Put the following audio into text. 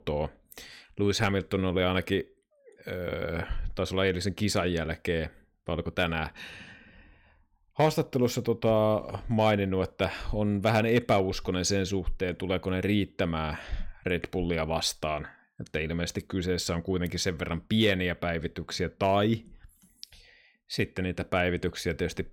Lewis Hamilton oli ainakin, tasolla olla eilisen kisan jälkeen, vai oliko tänään, Haastattelussa tuota, maininnut, että on vähän epäuskonen sen suhteen, tuleeko ne riittämään Red Bullia vastaan, että ilmeisesti kyseessä on kuitenkin sen verran pieniä päivityksiä tai sitten niitä päivityksiä tietysti